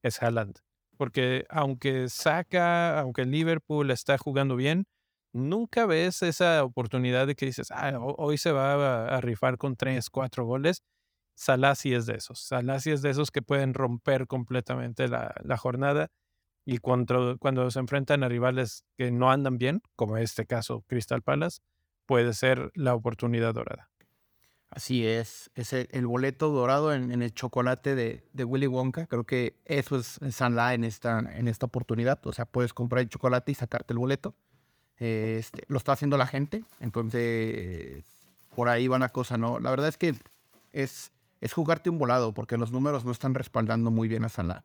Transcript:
es Haaland. Porque aunque saca, aunque Liverpool está jugando bien, nunca ves esa oportunidad de que dices, ah, hoy se va a rifar con tres, cuatro goles. Salah sí es de esos. Salah sí es de esos que pueden romper completamente la, la jornada. Y cuando, cuando se enfrentan a rivales que no andan bien, como en este caso Crystal Palace, puede ser la oportunidad dorada. Así es, es el, el boleto dorado en, en el chocolate de, de Willy Wonka. Creo que eso es en Sanla esta, en esta oportunidad. O sea, puedes comprar el chocolate y sacarte el boleto. Este, lo está haciendo la gente. Entonces, por ahí van a cosas, ¿no? La verdad es que es... Es jugarte un volado porque los números no están respaldando muy bien a Salah.